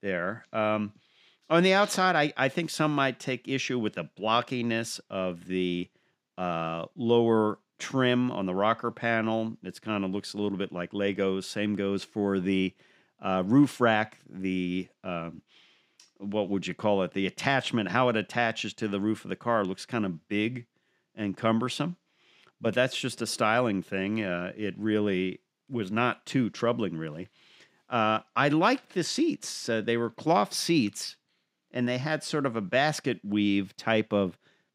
there um, on the outside I, I think some might take issue with the blockiness of the uh, lower Trim on the rocker panel. It's kind of looks a little bit like Legos. Same goes for the uh, roof rack. The um, what would you call it? The attachment, how it attaches to the roof of the car looks kind of big and cumbersome. But that's just a styling thing. Uh, It really was not too troubling, really. Uh, I liked the seats. Uh, They were cloth seats and they had sort of a basket weave type of